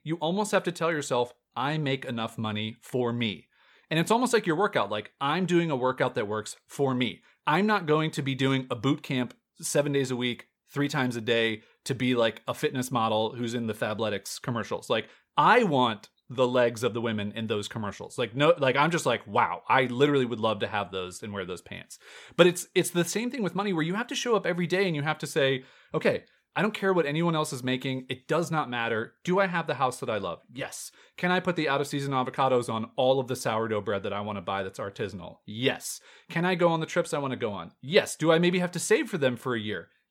you almost have to tell yourself, I make enough money for me. And it's almost like your workout. Like, I'm doing a workout that works for me. I'm not going to be doing a boot camp seven days a week, three times a day to be like a fitness model who's in the Fabletics commercials. Like, I want the legs of the women in those commercials like no like i'm just like wow i literally would love to have those and wear those pants but it's it's the same thing with money where you have to show up every day and you have to say okay i don't care what anyone else is making it does not matter do i have the house that i love yes can i put the out of season avocados on all of the sourdough bread that i want to buy that's artisanal yes can i go on the trips i want to go on yes do i maybe have to save for them for a year